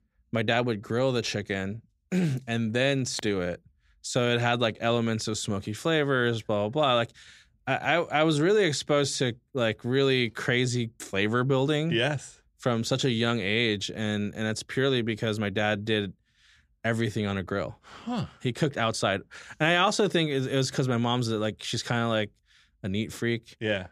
My dad would grill the chicken and then stew it, so it had like elements of smoky flavors. Blah blah blah. Like, I, I I was really exposed to like really crazy flavor building. Yes, from such a young age, and and it's purely because my dad did everything on a grill. Huh. He cooked outside, and I also think it was because my mom's like she's kind of like a neat freak